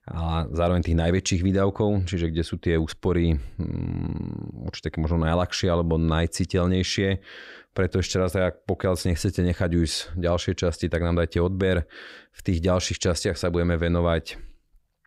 a zároveň tých najväčších výdavkov, čiže kde sú tie úspory um, možno najľahšie alebo najciteľnejšie. Preto ešte raz, tak, pokiaľ si nechcete nechať ísť ďalšie časti, tak nám dajte odber. V tých ďalších častiach sa budeme venovať